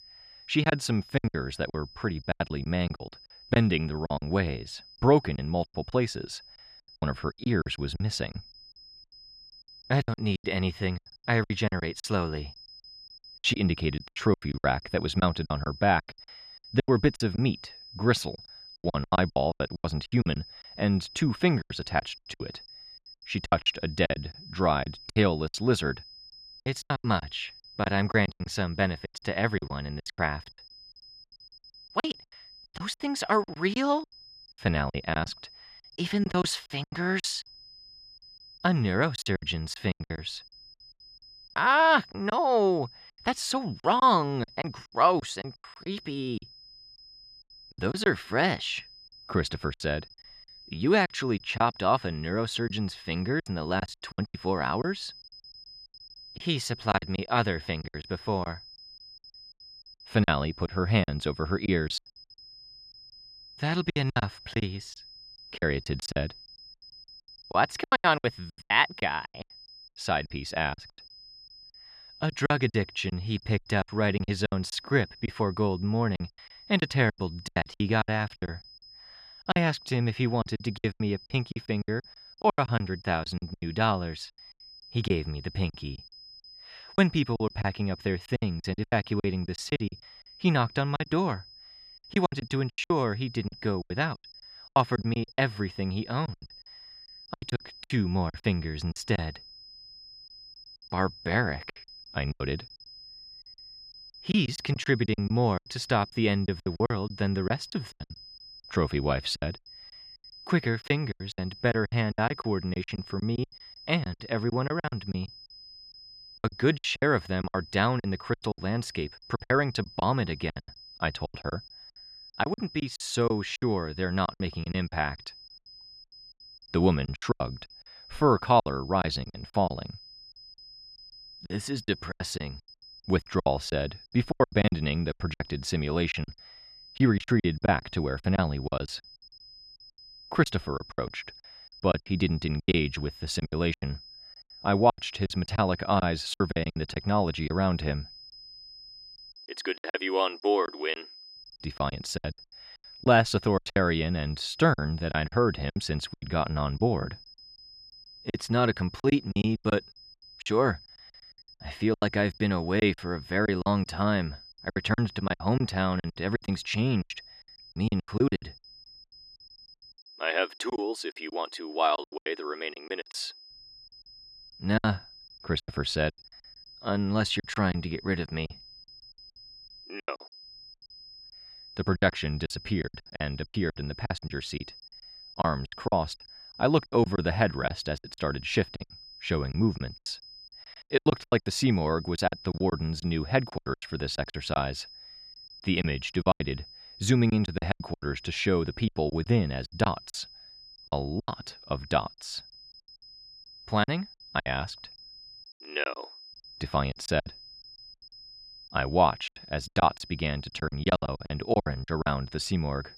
She had some fingers that were pretty badly mangled, bending the wrong ways, broken in multiple places. One of her ears was missing. I don't need anything. I regenerate slowly. She indicated the trophy rack that was mounted on her back. There were bits of meat, gristle, one eyeball that wasn't human, and two fingers attached to it. She touched a dead, dried, tailless lizard. It's not much, but I'm granting some benefits to everyone in this craft. Wait, those things are real? Finale asked. Even those fingers? A neurosurgeon's fingers. Ah, no! That's so wrong and gross and creepy. Those are fresh, Christopher said. You actually chopped off a neurosurgeon's fingers in the last 24 hours? He supplied me other fingers before. Finale put her hands over her ears. That'll be enough, please, Caryatid said. What's going on with that guy? Sidepiece asked a drug addiction he picked up writing his own scrip before gold morning and a terrible debt he got after i asked him if he wanted to give me a pinky finger or a hundred thousand new dollars he gave me the pinky. when people were packing up their things and evacuating the city he knocked on my door he wanted to ensure he didn't go without offered me everything he owned i took two more fingers instead barbaric. I noted. He's contributing more to stop the end of the world than the rest of them, Trophy Wife said. Quicker fingers and better hand eye coordination for me and everyone around me. A good share of them are down in the crystal landscape preparing to bomb it again, I told her. I wouldn't be so sure they're not making an impact. The woman shrugged, fur collar rising and falling. This is depressing," Withdrawal said before abandoning the projected simulation. He retreated back to where Finale was. Christopher approached, but he didn't engage with the simulation. I watched his metallic eyes surveying the technology around him. "It's good to have you on board, Wyn," Defiant said, less authoritarian and stern than I'd heard him since we'd gotten on board. "It's not a complete me, but sure." I feel like I've been away for a very long time. I returned to my hometown and everything's changed, me included. I have tools if you want to while away the remaining minutes. Nah, Christopher said. Unless you're trying to get rid of me. No. The projection disappeared and appeared in the passenger seat. Arms crossed, I looked over the headrest as it started shifting, showing movements. It looked like the Simorg was at the warden's new headquarters for this exercise. The image divided, zooming into the headquarters to show the people within as dots, a lot of dots. Planning, I asked. No, defiant said. I watched as dots began to turn yellow and orange around the Simorg.